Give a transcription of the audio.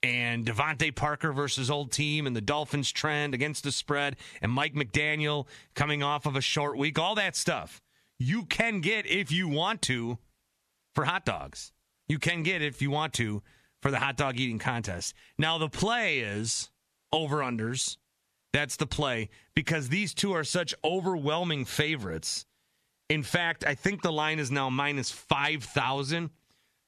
and Devontae Parker versus old team, and the Dolphins trend against the spread, and Mike McDaniel coming off of a short week. All that stuff you can get if you want to for hot dogs. You can get if you want to for the hot dog eating contest. Now, the play is over unders. That's the play because these two are such overwhelming favorites. In fact, I think the line is now minus 5,000.